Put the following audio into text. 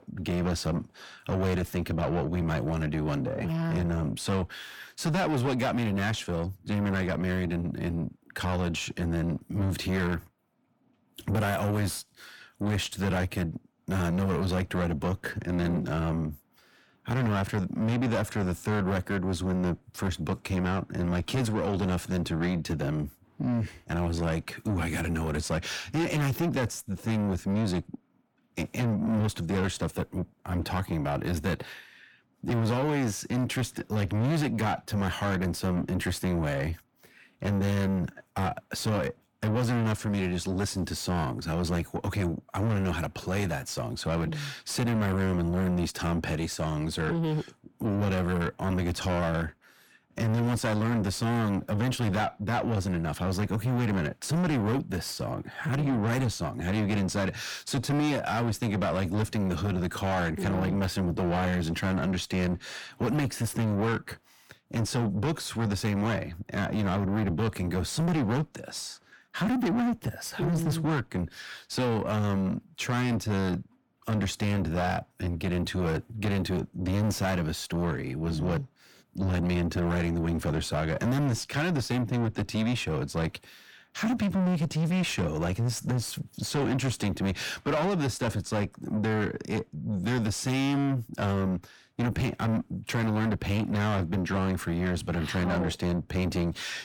gave us a a way to think about what we might want to do one day. Wow. And um so so that was what got me to Nashville. Jamie and I got married in in college and then moved here. But I always wished that I could uh, know what it was like to write a book, and then um, I don't know. After maybe the, after the third record was when the first book came out, and my kids were old enough then to read to them, mm. and I was like, "Ooh, I got to know what it's like." And, and I think that's the thing with music, and, and most of the other stuff that I'm talking about is that it was always interest. Like music got to my heart in some interesting way, and then uh, so. I, it wasn't enough for me to just listen to songs. I was like, well, okay, I want to know how to play that song. So I would mm-hmm. sit in my room and learn these Tom Petty songs or mm-hmm. whatever on the guitar. And then once I learned the song, eventually that that wasn't enough. I was like, okay, wait a minute. Somebody wrote this song. How do you write a song? How do you get inside it? So to me, I always think about like lifting the hood of the car and kind mm-hmm. of like messing with the wires and trying to understand what makes this thing work. And so books were the same way. Uh, you know, I would read a book and go, somebody wrote this how did they write this? How does mm-hmm. this work? And so, um, trying to understand that and get into a, get into the inside of a story was mm-hmm. what led me into writing the wing feather saga. And then this kind of the same thing with the TV show. It's like, how do people make a TV show? Like this, this is so interesting to me, but all of this stuff, it's like, they're, it, they're the same, um, you know paint, i'm trying to learn to paint now i've been drawing for years but i'm how? trying to understand painting